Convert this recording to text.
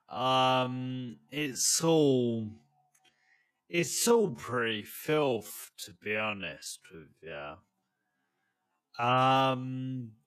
it's all it's all pretty filth. To be honest with you, um,